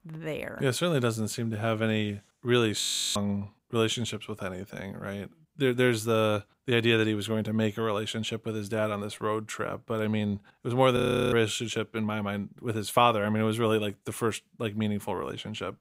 there. Yeah, certainly doesn't seem to have any really strong relationships with anything, right? There, there's the, the idea that he was going to make a relationship with his dad on this road trip, but I mean, it was more than relationship in my mind with his father. I mean, it was really like the first like meaningful relationship